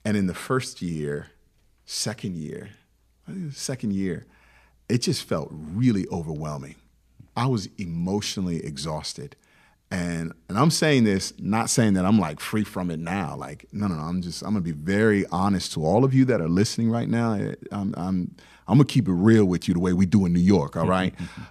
and in the first year second year second year it just felt really overwhelming i was emotionally exhausted and, and i'm saying this not saying that i'm like free from it now like no no no i'm just i'm gonna be very honest to all of you that are listening right now i'm, I'm, I'm gonna keep it real with you the way we do in new york all right